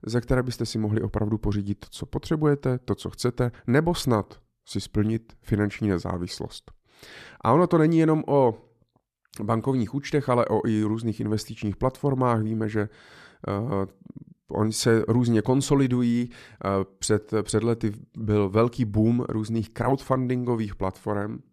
za které byste si mohli opravdu pořídit to, co potřebujete, to, co chcete, nebo snad si splnit finanční nezávislost. A ono to není jenom o bankovních účtech, ale o i různých investičních platformách. Víme, že. Uh, Oni se různě konsolidují, před, před, lety byl velký boom různých crowdfundingových platform